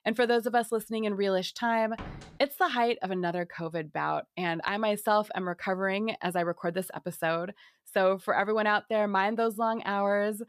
And for those of us listening in real ish time, it's the height of another COVID bout, and I myself am recovering as I record this episode. So, for everyone out there, mind those long hours.